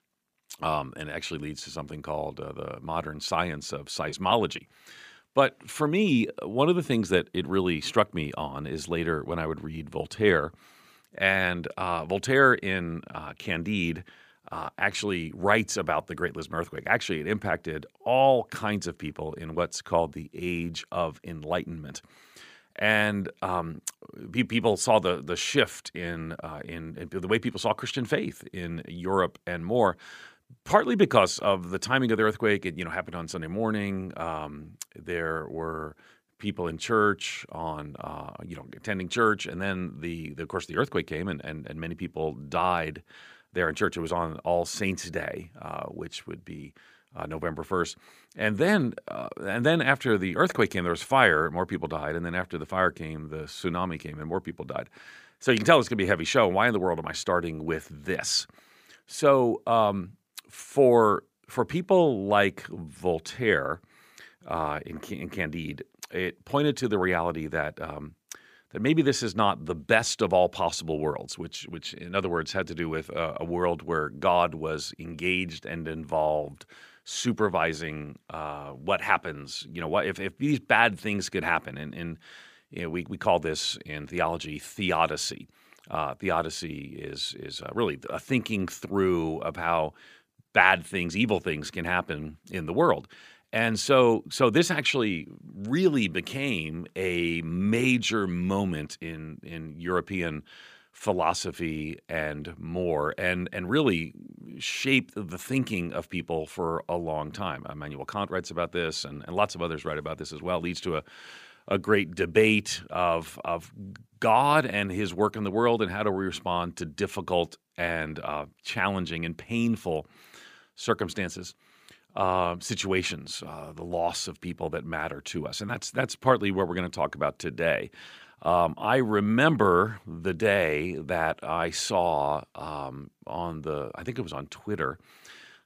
um, and it actually leads to something called uh, the modern science of seismology. But for me, one of the things that it really struck me on is later when I would read Voltaire, and uh, Voltaire in uh, Candide uh, actually writes about the Great Lisbon Earthquake. Actually, it impacted all kinds of people in what's called the Age of Enlightenment, and um, people saw the the shift in, uh, in in the way people saw Christian faith in Europe and more. Partly because of the timing of the earthquake, it you know happened on Sunday morning. Um, there were people in church on uh, you know attending church and then the, the of course the earthquake came and, and, and many people died there in church. It was on all Saints Day, uh, which would be uh, november first and then uh, and then after the earthquake came, there was fire, more people died and then after the fire came, the tsunami came, and more people died. so you can tell it 's going to be a heavy show. Why in the world am I starting with this so um, for for people like Voltaire uh, in, in Candide it pointed to the reality that um, that maybe this is not the best of all possible worlds which which in other words had to do with a, a world where god was engaged and involved supervising uh, what happens you know what if if these bad things could happen and in you know, we we call this in theology theodicy uh theodicy is is uh, really a thinking through of how Bad things, evil things can happen in the world. And so, so this actually really became a major moment in, in European philosophy and more, and, and really shaped the thinking of people for a long time. Immanuel Kant writes about this, and, and lots of others write about this as well. It leads to a, a great debate of, of God and his work in the world and how do we respond to difficult and uh, challenging and painful. Circumstances, uh, situations, uh, the loss of people that matter to us. And that's, that's partly what we're going to talk about today. Um, I remember the day that I saw um, on the, I think it was on Twitter,